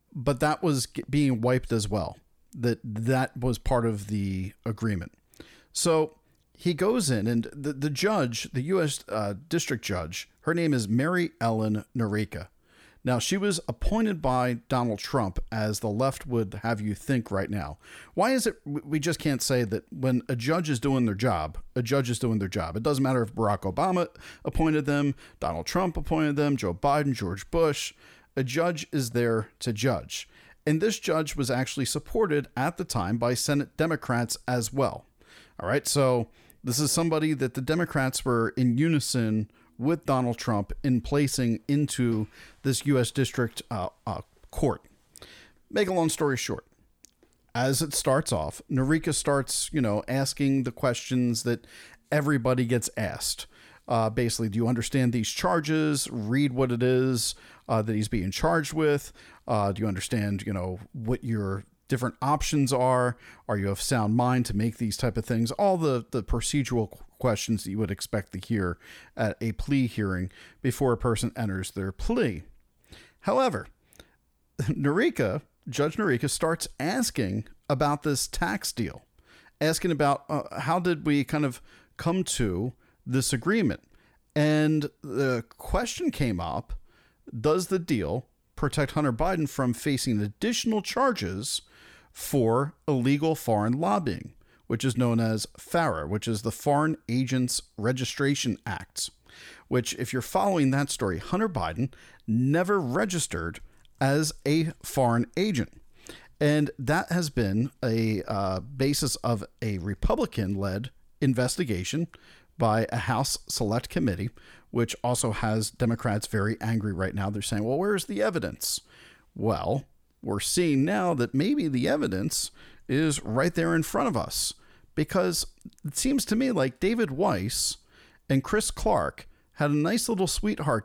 but that was being wiped as well. That that was part of the agreement. So he goes in and the, the judge, the U S uh, district judge, her name is Mary Ellen Norica. Now, she was appointed by Donald Trump as the left would have you think right now. Why is it we just can't say that when a judge is doing their job, a judge is doing their job? It doesn't matter if Barack Obama appointed them, Donald Trump appointed them, Joe Biden, George Bush, a judge is there to judge. And this judge was actually supported at the time by Senate Democrats as well. All right, so this is somebody that the Democrats were in unison with donald trump in placing into this u.s district uh, uh, court make a long story short as it starts off narika starts you know asking the questions that everybody gets asked uh, basically do you understand these charges read what it is uh, that he's being charged with uh, do you understand you know what you're different options are, are you of sound mind to make these type of things, all the, the procedural questions that you would expect to hear at a plea hearing before a person enters their plea. However, Narika, Judge Narika, starts asking about this tax deal, asking about uh, how did we kind of come to this agreement. And the question came up, does the deal, Protect Hunter Biden from facing additional charges for illegal foreign lobbying, which is known as FARA, which is the Foreign Agents Registration Act. Which, if you're following that story, Hunter Biden never registered as a foreign agent. And that has been a uh, basis of a Republican led investigation by a House Select Committee. Which also has Democrats very angry right now. They're saying, "Well, where's the evidence?" Well, we're seeing now that maybe the evidence is right there in front of us because it seems to me like David Weiss and Chris Clark had a nice little